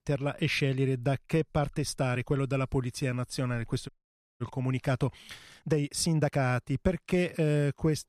e scegliere da che parte stare: quello della Polizia Nazionale. Questo è il comunicato dei sindacati. Perché eh,